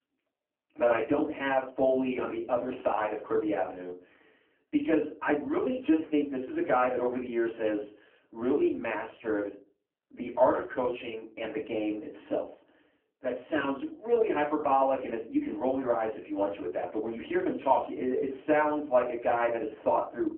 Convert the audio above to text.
That I don't have fully on the other side of Kirby Avenue because I really just think this is a guy that over the years has really mastered the art of coaching and the game itself. That sounds really hyperbolic. And if you can roll your eyes if you want to at that, but when you hear him talk, it, it sounds like a guy that has thought through